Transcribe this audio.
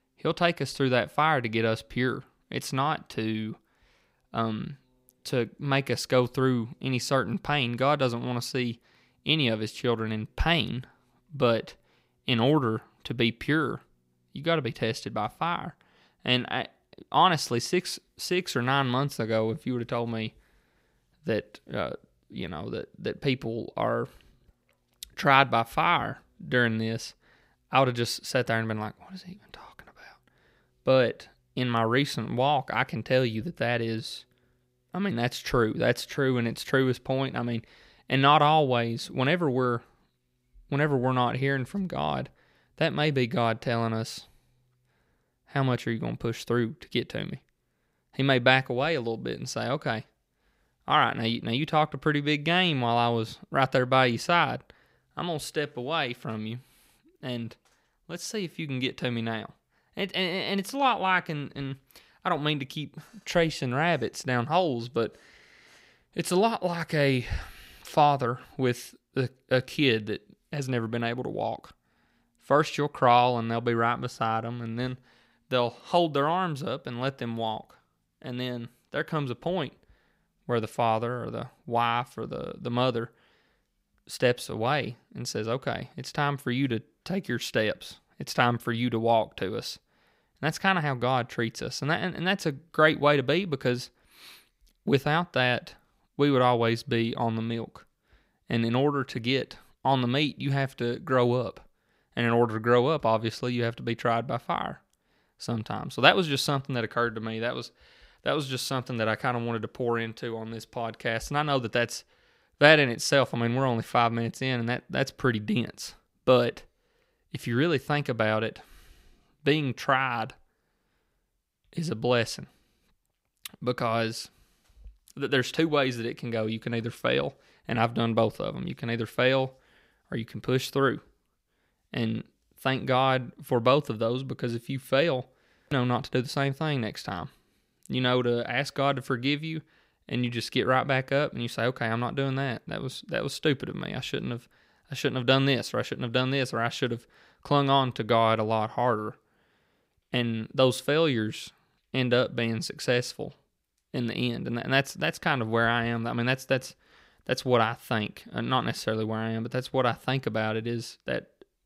he'll take us through that fire to get us pure. It's not to, um, to make us go through any certain pain. God doesn't want to see any of His children in pain, but in order to be pure, you got to be tested by fire. And I, honestly, six six or nine months ago, if you would have told me that uh, you know that, that people are Tried by fire during this, I would have just sat there and been like, "What is he even talking about?" But in my recent walk, I can tell you that that is, I mean, that's true. That's true, and it's truest point. I mean, and not always. Whenever we're, whenever we're not hearing from God, that may be God telling us, "How much are you going to push through to get to me?" He may back away a little bit and say, "Okay, all right, now you now you talked a pretty big game while I was right there by your side." I'm going to step away from you and let's see if you can get to me now. And, and, and it's a lot like, and, and I don't mean to keep tracing rabbits down holes, but it's a lot like a father with a, a kid that has never been able to walk. First, you'll crawl and they'll be right beside them, and then they'll hold their arms up and let them walk. And then there comes a point where the father or the wife or the the mother steps away and says okay it's time for you to take your steps it's time for you to walk to us and that's kind of how god treats us and that and that's a great way to be because without that we would always be on the milk and in order to get on the meat you have to grow up and in order to grow up obviously you have to be tried by fire sometimes so that was just something that occurred to me that was that was just something that i kind of wanted to pour into on this podcast and i know that that's that in itself, I mean, we're only five minutes in and that, that's pretty dense. But if you really think about it, being tried is a blessing because there's two ways that it can go. You can either fail, and I've done both of them. You can either fail or you can push through. And thank God for both of those because if you fail, you know, not to do the same thing next time. You know, to ask God to forgive you. And you just get right back up, and you say, "Okay, I'm not doing that. That was that was stupid of me. I shouldn't have, I shouldn't have done this, or I shouldn't have done this, or I should have clung on to God a lot harder." And those failures end up being successful in the end, and, that, and that's that's kind of where I am. I mean, that's that's that's what I think. Not necessarily where I am, but that's what I think about it: is that